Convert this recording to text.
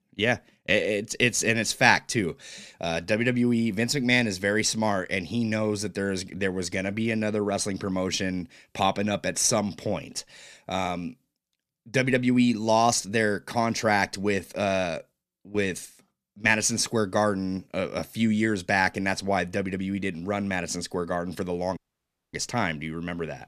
Yeah. It's it's and it's fact too. Uh WWE Vince McMahon is very smart and he knows that there is there was gonna be another wrestling promotion popping up at some point. Um WWE lost their contract with uh with Madison Square Garden a, a few years back, and that's why WWE didn't run Madison Square Garden for the longest time. Do you remember that?